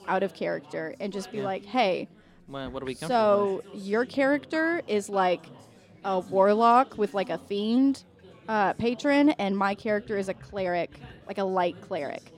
out of character and just be yeah. like hey well, what are we. so your character is like a warlock with like a fiend. Uh, patron and my character is a cleric like a light cleric